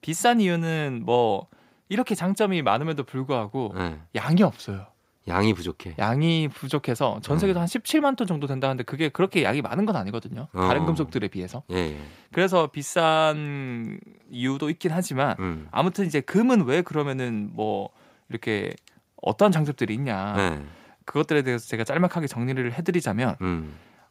비싼 이유는 뭐, 이렇게 장점이 많음에도 불구하고, 네. 양이 없어요. 양이 부족해. 양이 부족해서 전 세계에서 음. 한 17만 톤 정도 된다는데 그게 그렇게 양이 많은 건 아니거든요. 어. 다른 금속들에 비해서. 예, 예. 그래서 비싼 이유도 있긴 하지만 음. 아무튼 이제 금은 왜 그러면은 뭐 이렇게 어떤 장점들이 있냐. 예. 그것들에 대해서 제가 짤막하게 정리를 해드리자면